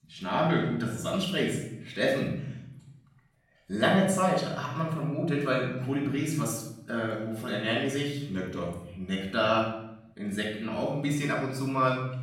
Schnabel, gut, dass du es das ansprichst. Steffen. Lange Zeit hat man vermutet, weil Kolibris, was, äh, wovon ernähren die sich? Nektar. Nektar, Insekten auch ein bisschen ab und zu mal.